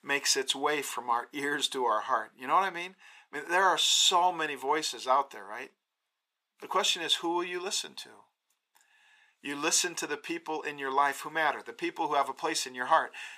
Makes its way from our ears to our heart. You know what I mean. I mean, there are so many voices out there, right? The question is, who will you listen to? You listen to the people in your life who matter, the people who have a place in your heart.